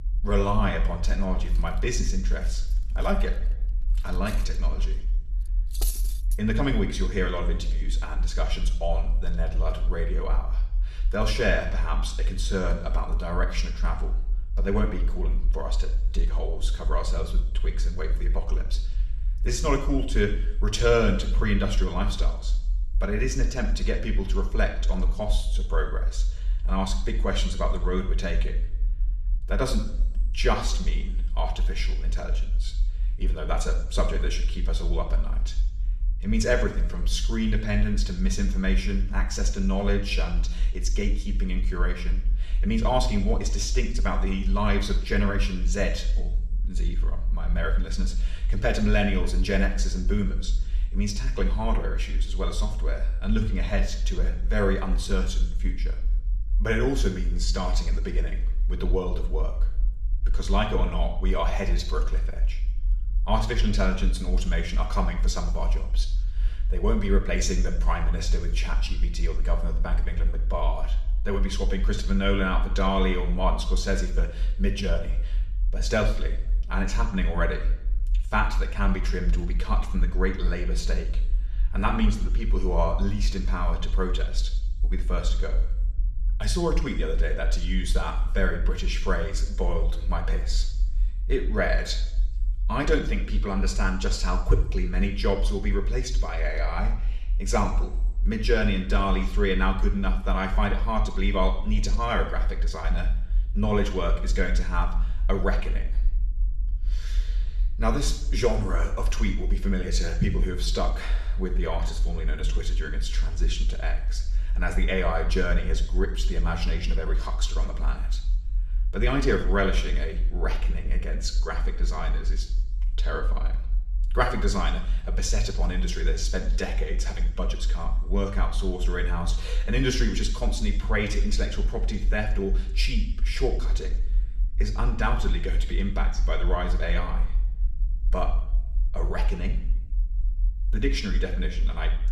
rely upon technology for my business interests, I like it. I like technology. In the coming weeks, you'll hear a lot of interviews and discussions on the Ned Ludd Radio Hour. They'll share, perhaps, a concern about the direction of travel. But they won't be calling for us to dig holes, cover ourselves with twigs, and wait for the apocalypse. This is not a call to return to pre industrial lifestyles, but it is an attempt to get people to reflect on the costs of progress and ask big questions about the road we're taking. That doesn't just mean artificial intelligence, even though that's a subject that should keep us all up at night. It means everything from screen dependence to misinformation, access to knowledge and its gatekeeping and curation. It means asking what is distinct about the lives of Generation Z, or Z for my American listeners, compared to Millennials and Gen Xs and Boomers. It means tackling hardware issues as well as software and looking ahead to a very uncertain future. But it also means starting at the beginning with the world of work, because like it or not, we are headed for a cliff edge. Artificial intelligence and automation are coming for some of our jobs. They won't be replacing the Prime Minister with ChatGPT or the Governor of the Bank of England with BARD. They won't be swapping Christopher Nolan out for Dali or Martin Scorsese for Midjourney. But stealthily, and it's happening already, fat that can be trimmed will be cut from the great labour stake. And that means that the people who are least empowered to protest will be the first to go. I saw a tweet the other day that, to use that very British phrase, boiled my piss. It read i don't think people understand just how quickly many jobs will be replaced by ai example midjourney and dali3 are now good enough that i find it hard to believe i'll need to hire a graphic designer knowledge work is going to have a reckoning now this genre of tweet will be familiar to people who have stuck with the artist formerly known as twitter during its transition to x and as the ai journey has gripped the imagination of every huckster on the planet but the idea of relishing a reckoning against graphic designers is terrifying. Graphic designer, a beset upon industry that has spent decades having budgets cut, work outsourced or in-housed, an industry which is constantly prey to intellectual property theft or cheap shortcutting, is undoubtedly going to be impacted by the rise of AI. But a reckoning? The dictionary definition, and I